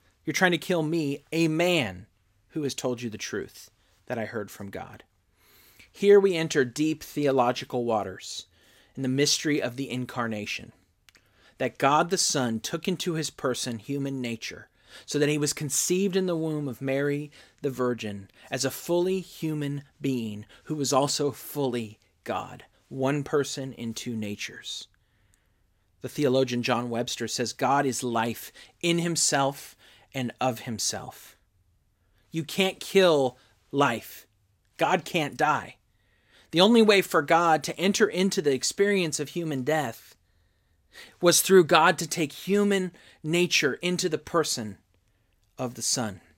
You're trying to kill me, a man who has told you the truth that I heard from God. Here we enter deep theological waters in the mystery of the incarnation. That God the Son took into his person human nature, so that he was conceived in the womb of Mary the Virgin as a fully human being who was also fully God, one person in two natures. The theologian John Webster says God is life in himself and of himself. You can't kill life, God can't die. The only way for God to enter into the experience of human death was through God to take human nature into the person of the Son.